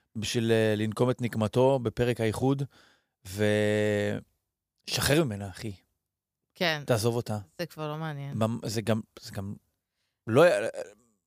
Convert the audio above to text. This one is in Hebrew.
בשביל אה, לנקום את נקמתו בפרק האיחוד, ושחרר ממנה, אחי. כן. תעזוב אותה. זה כבר לא מעניין. זה, זה גם... לא...